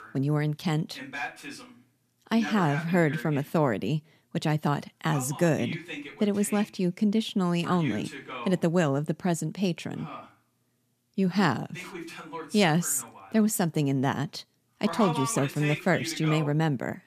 when you were in Kent? I have heard from authority, which I thought as good, that it was left you conditionally only, and at the will of the present patron. You have? Yes, there was something in that i told you so from the first you may remember